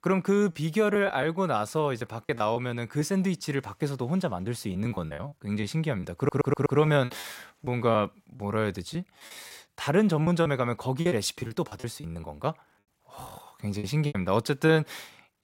그럼 그 비결을 알고 나서 이제 밖에 나오면은 그 샌드위치를 밖에서도 혼자 만들 수 있는 거네요? 굉장히 신기합니다. 그러면 뭔가, 뭐라 해야 되지? 다른 전문점에 가면 거기에 레시피를 또 받을 수 있는 건가? 오, 굉장히 신기합니다. 어쨌든